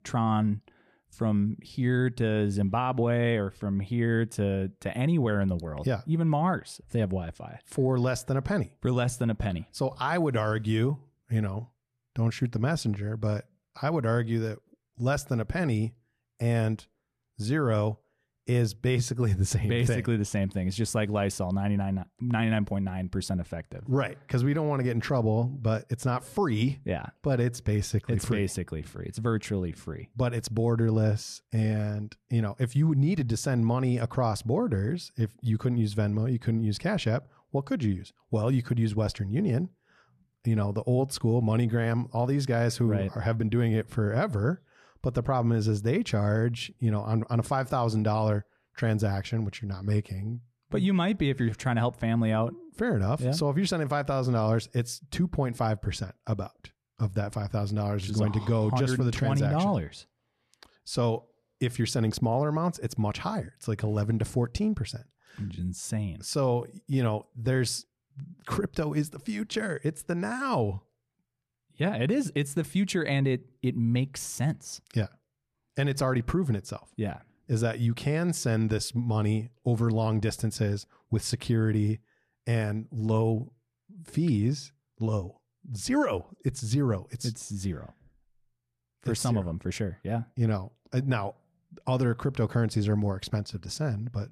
tron from here to zimbabwe or from here to to anywhere in the world yeah even mars if they have wi-fi for less than a penny for less than a penny so i would argue you know don't shoot the messenger but i would argue that Less than a penny, and zero is basically the same. Basically thing. Basically the same thing. It's just like Lysol, 999 percent 99. effective. Right, because we don't want to get in trouble, but it's not free. Yeah, but it's basically it's free. basically free. It's virtually free. But it's borderless, and you know, if you needed to send money across borders, if you couldn't use Venmo, you couldn't use Cash App. What could you use? Well, you could use Western Union. You know, the old school MoneyGram. All these guys who right. are, have been doing it forever but the problem is is they charge you know on, on a $5000 transaction which you're not making but you might be if you're trying to help family out fair enough yeah. so if you're sending $5000 it's 2.5% about of that $5000 is going to go just for the $20. transaction so if you're sending smaller amounts it's much higher it's like 11 to 14% That's insane so you know there's crypto is the future it's the now yeah, it is. It's the future, and it it makes sense. Yeah, and it's already proven itself. Yeah, is that you can send this money over long distances with security and low fees? Low zero. It's zero. It's, it's zero. For it's some zero. of them, for sure. Yeah. You know, now other cryptocurrencies are more expensive to send, but